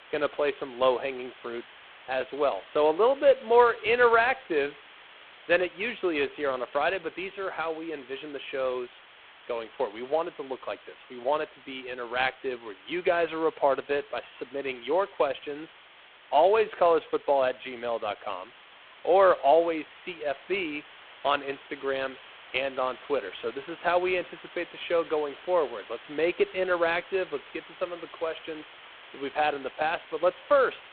going to play some low hanging fruit as well. So a little bit more interactive than it usually is here on a Friday, but these are how we envision the shows going forward we want it to look like this we want it to be interactive where you guys are a part of it by submitting your questions always collegefootball at gmail.com or always cfb on instagram and on twitter so this is how we anticipate the show going forward let's make it interactive let's get to some of the questions that we've had in the past but let's first